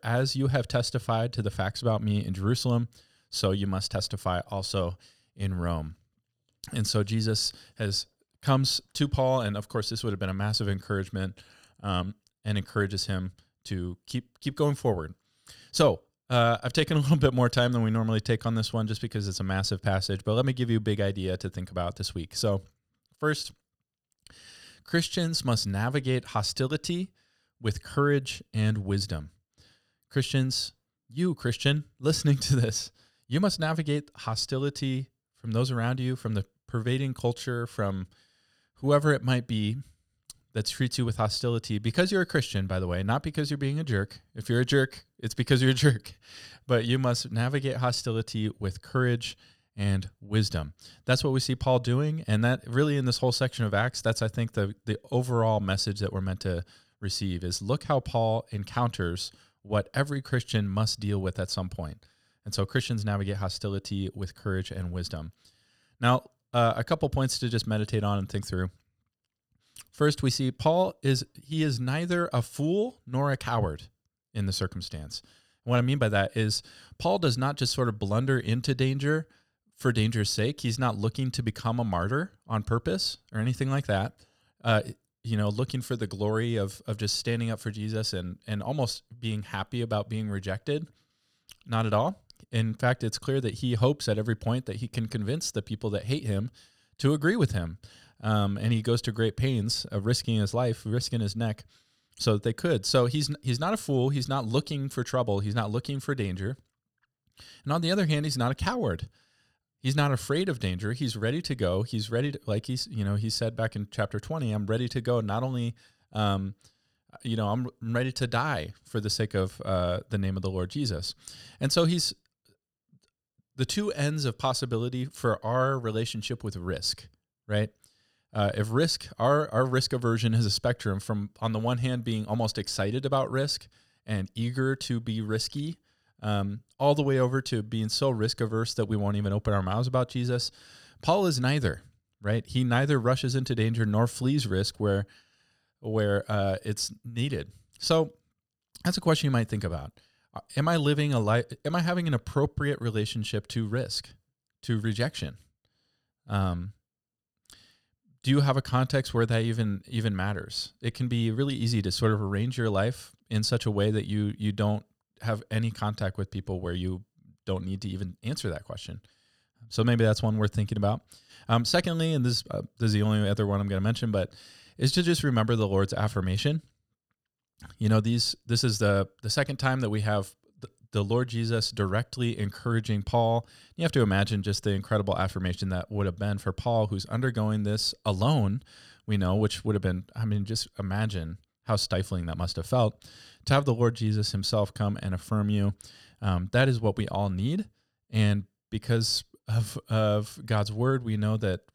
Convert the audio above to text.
as you have testified to the facts about me in Jerusalem, so you must testify also in Rome." And so Jesus has comes to Paul, and of course, this would have been a massive encouragement, um, and encourages him to keep keep going forward. So uh, I've taken a little bit more time than we normally take on this one, just because it's a massive passage. But let me give you a big idea to think about this week. So first. Christians must navigate hostility with courage and wisdom. Christians, you Christian, listening to this, you must navigate hostility from those around you, from the pervading culture, from whoever it might be that treats you with hostility because you're a Christian, by the way, not because you're being a jerk. If you're a jerk, it's because you're a jerk. But you must navigate hostility with courage. And wisdom—that's what we see Paul doing, and that really in this whole section of Acts, that's I think the the overall message that we're meant to receive is look how Paul encounters what every Christian must deal with at some point, point. and so Christians navigate hostility with courage and wisdom. Now, uh, a couple points to just meditate on and think through. First, we see Paul is—he is neither a fool nor a coward in the circumstance. And what I mean by that is Paul does not just sort of blunder into danger. For danger's sake, he's not looking to become a martyr on purpose or anything like that. Uh, you know, looking for the glory of, of just standing up for Jesus and and almost being happy about being rejected. Not at all. In fact, it's clear that he hopes at every point that he can convince the people that hate him to agree with him, um, and he goes to great pains of risking his life, risking his neck, so that they could. So he's he's not a fool. He's not looking for trouble. He's not looking for danger. And on the other hand, he's not a coward. He's not afraid of danger. He's ready to go. He's ready to like he's you know he said back in chapter twenty, I'm ready to go. Not only, um, you know, I'm ready to die for the sake of uh, the name of the Lord Jesus, and so he's the two ends of possibility for our relationship with risk. Right? Uh, if risk, our our risk aversion has a spectrum from on the one hand being almost excited about risk and eager to be risky. Um, all the way over to being so risk averse that we won't even open our mouths about Jesus. Paul is neither, right? He neither rushes into danger nor flees risk where where uh, it's needed. So that's a question you might think about: Am I living a life? Am I having an appropriate relationship to risk, to rejection? Um, do you have a context where that even even matters? It can be really easy to sort of arrange your life in such a way that you you don't have any contact with people where you don't need to even answer that question. So maybe that's one worth thinking about. Um secondly, and this, uh, this is the only other one I'm going to mention, but is to just remember the Lord's affirmation. You know, these this is the the second time that we have the, the Lord Jesus directly encouraging Paul. You have to imagine just the incredible affirmation that would have been for Paul who's undergoing this alone, we know, which would have been I mean just imagine how stifling that must have felt to have the Lord Jesus Himself come and affirm you. Um, that is what we all need. And because of, of God's word, we know that